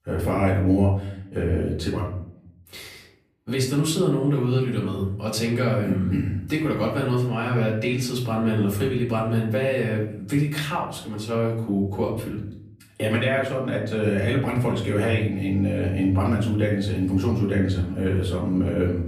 øh, far eller mor øh, til brand. Hvis der nu sidder nogen derude og lytter med, og tænker, øh, det kunne da godt være noget for mig at være deltidsbrandmand eller frivillig brandmand, øh, hvilke krav skal man så kunne, kunne opfylde? men det er jo sådan, at alle brandfolk skal jo have en, en, en brandmandsuddannelse, en funktionsuddannelse, øh, som